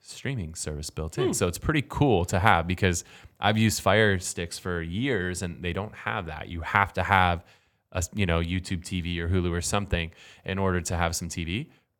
streaming service built in so it's pretty cool to have because i've used fire sticks for years and they don't have that you have to have a you know youtube tv or hulu or something in order to have some tv